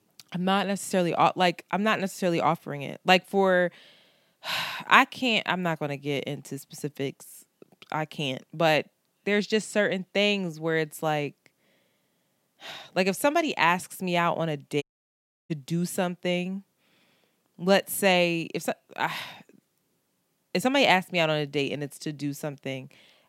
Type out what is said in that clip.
i'm not necessarily like i'm not necessarily offering it like for i can't i'm not going to get into specifics i can't but there's just certain things where it's like like if somebody asks me out on a date to do something let's say if, if somebody asks me out on a date and it's to do something